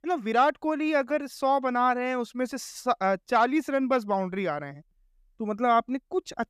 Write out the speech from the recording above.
मतलब विराट कोहली अगर सौ बना रहे हैं उसमें से चालीस रन बस बाउंड्री आ रहे हैं तो मतलब आपने कुछ